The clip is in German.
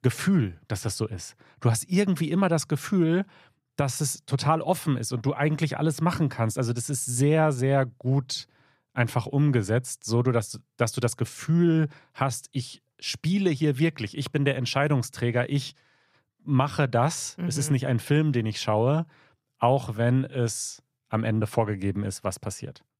gefühl dass das so ist du hast irgendwie immer das gefühl dass es total offen ist und du eigentlich alles machen kannst also das ist sehr sehr gut einfach umgesetzt so dass, dass du das gefühl hast ich spiele hier wirklich ich bin der entscheidungsträger ich mache das. Mhm. Es ist nicht ein Film, den ich schaue, auch wenn es am Ende vorgegeben ist, was passiert.